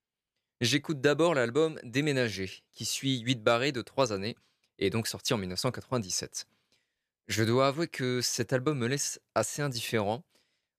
J'écoute d'abord l'album Déménager, qui suit 8 barrés de 3 années et est donc sorti en 1997. Je dois avouer que cet album me laisse assez indifférent,